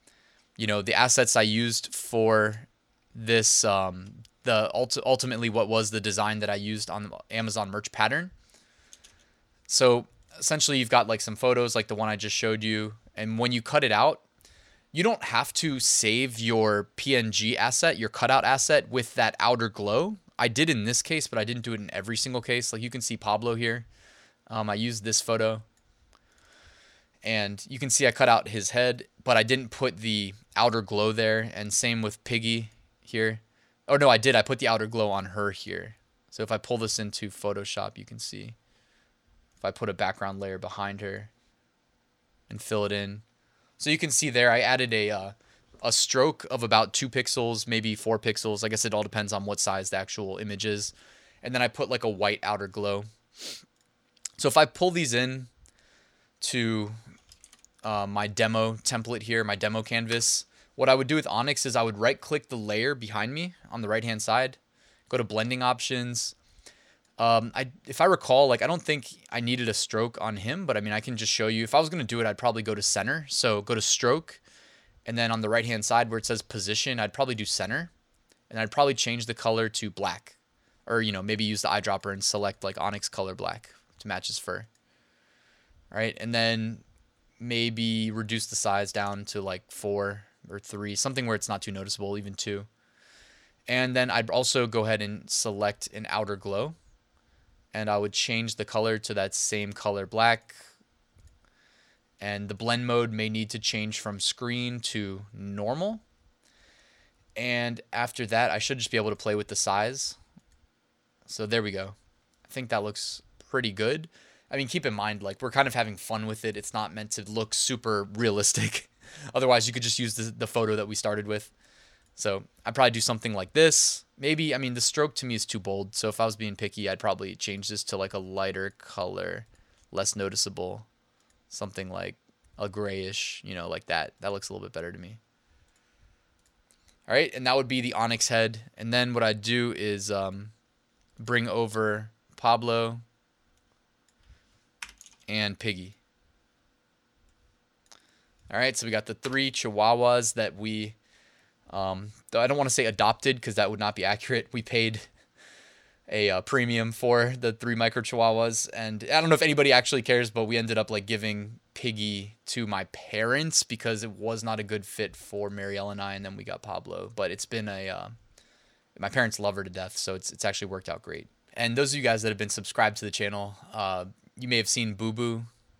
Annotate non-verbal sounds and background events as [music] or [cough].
you know, the assets I used for this, um, the ult- ultimately what was the design that I used on the Amazon Merch Pattern. So essentially you've got like some photos like the one I just showed you and when you cut it out, you don't have to save your PNG asset, your cutout asset with that outer glow. I did in this case, but I didn't do it in every single case. Like you can see Pablo here, um, I used this photo and you can see I cut out his head, but I didn't put the outer glow there, and same with Piggy here. Oh no, I did. I put the outer glow on her here. So if I pull this into Photoshop, you can see if I put a background layer behind her and fill it in. So you can see there I added a uh, a stroke of about two pixels, maybe four pixels. I guess it all depends on what size the actual image is. And then I put like a white outer glow. So if I pull these in to uh, my demo template here, my demo canvas. What I would do with Onyx is I would right-click the layer behind me on the right-hand side, go to blending options. Um, I, if I recall, like I don't think I needed a stroke on him, but I mean I can just show you. If I was gonna do it, I'd probably go to center. So go to stroke, and then on the right-hand side where it says position, I'd probably do center, and I'd probably change the color to black, or you know maybe use the eyedropper and select like Onyx color black to match his fur. All right, and then. Maybe reduce the size down to like four or three, something where it's not too noticeable, even two. And then I'd also go ahead and select an outer glow. And I would change the color to that same color black. And the blend mode may need to change from screen to normal. And after that, I should just be able to play with the size. So there we go. I think that looks pretty good i mean keep in mind like we're kind of having fun with it it's not meant to look super realistic [laughs] otherwise you could just use the, the photo that we started with so i'd probably do something like this maybe i mean the stroke to me is too bold so if i was being picky i'd probably change this to like a lighter color less noticeable something like a grayish you know like that that looks a little bit better to me all right and that would be the onyx head and then what i'd do is um, bring over pablo and Piggy. All right, so we got the three chihuahuas that we, um, though I don't wanna say adopted, because that would not be accurate. We paid a uh, premium for the three micro chihuahuas. And I don't know if anybody actually cares, but we ended up like giving Piggy to my parents because it was not a good fit for Ellen and I. And then we got Pablo. But it's been a, uh, my parents love her to death, so it's, it's actually worked out great. And those of you guys that have been subscribed to the channel, uh, you may have seen Boo Boo